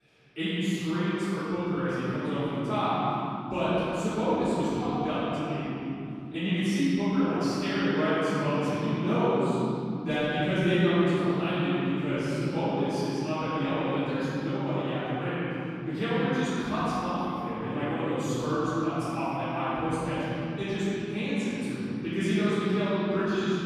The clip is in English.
Aiton screens for Booker as he comes over the top, but Sabonis was hugged up to Aiton, and you could see Booker like staring right at Sabonis, and he knows. That because Davion Mitchell's behind him and because Sabonis is up at the elbow, that there's nobody at the rim. Mikhail Bridges cuts off of him in like one of those Spurs cuts off of that high post catch and just hands it to him because he knows Mikhail Bridges'